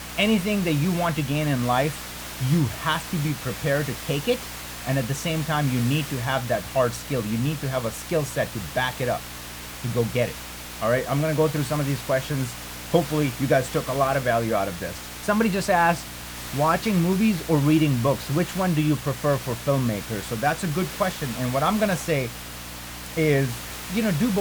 anything that you want to gain in life you have to be prepared to take it and at the same time you need to have that hard skill you need to have a skill set to back it up to go get it all right i'm going to go through some of these questions hopefully you guys took a lot of value out of this somebody just asked watching movies or reading books which one do you prefer for filmmakers so that's a good question and what i'm going to say is you know do